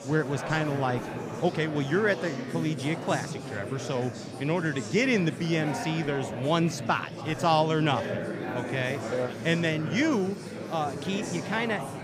where it was kind of like. Okay, well, you're at the Collegiate Classic, Trevor. So, in order to get in the BMC, there's one spot. It's all or nothing. Okay, right. and then you, uh, Keith, you kind